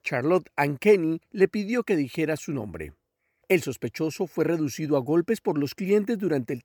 Charlotte Ankeny, le pidió que dijera su nombre. El sospechoso fue reducido a golpes por los clientes durante el